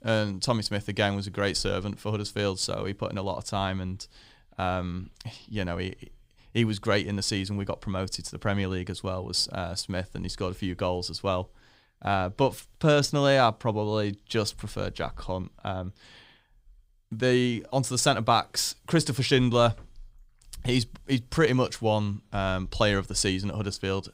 and Tommy Smith again was a great servant for Huddersfield. So he put in a lot of time, and um, you know he he was great in the season. We got promoted to the Premier League as well was uh, Smith, and he scored a few goals as well. Uh, but personally, I probably just prefer Jack Hunt. Um, the, onto the centre backs, Christopher Schindler. He's he's pretty much one um, player of the season at Huddersfield